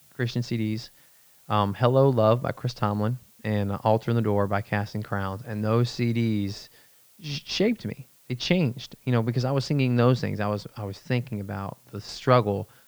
Christian CDs, um, "Hello Love" by Chris Tomlin, and "Alter the Door" by Casting Crowns. And those CDs sh- shaped me. They changed, you know, because I was singing those things. I was, I was thinking about the struggle